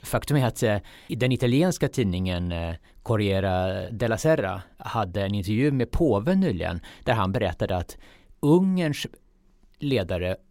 Faktum är att den italienska tidningen Corriera della Sera hade en intervju med påven nyligen där han berättade att Ungerns ledare